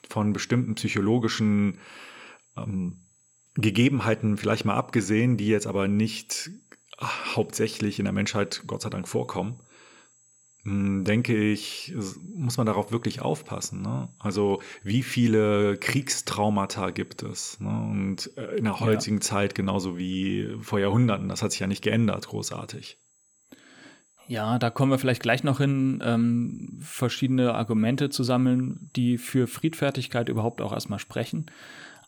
von bestimmten psychologischen Gegebenheiten, vielleicht mal abgesehen, die jetzt aber nicht hauptsächlich in der Menschheit Gott sei Dank vorkommen, denke ich, muss man darauf wirklich aufpassen. Ne? Also, wie viele Kriegstraumata gibt es? Ne? Und in der heutigen ja. Zeit genauso wie vor Jahrhunderten, das hat sich ja nicht geändert, großartig. Ja, da kommen wir vielleicht gleich noch hin, verschiedene Argumente zu sammeln, die für Friedfertigkeit überhaupt auch erstmal sprechen.